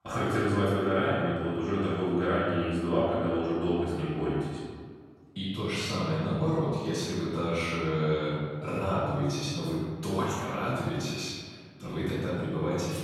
вот охарактеризовать выгоранием, это вот уже такое выгорание Х2, когда вы уже долго с ним боретесь. И то же самое наоборот, если вы даже радуетесь, но вы только радуетесь то mm-hmm. вы тогда пребываете в